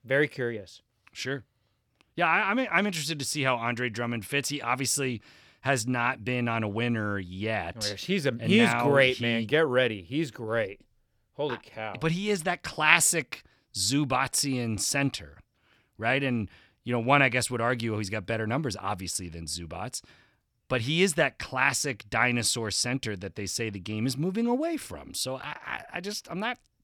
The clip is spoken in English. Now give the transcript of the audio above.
Very curious. Sure. Yeah, I, I'm I'm interested to see how Andre Drummond fits. He obviously has not been on a winner yet. Oh, he's a, he's great, he... man. Get ready. He's great. Yeah. Holy cow! I, but he is that classic Zubatsian center, right? And you know, one I guess would argue oh, he's got better numbers, obviously, than Zubats. But he is that classic dinosaur center that they say the game is moving away from. So I, I just I'm not